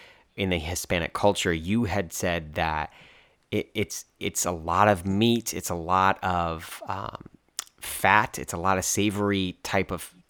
in the Hispanic culture, you had said that it, it's, it's a lot of meat. It's a lot of, um, Fat, it's a lot of savory type of